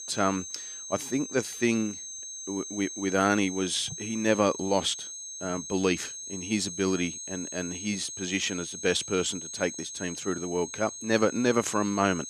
Um, i think the thing w- with arnie was he never lost uh, belief in his ability and, and his position as the best person to take this team through to the world cup. never, never for a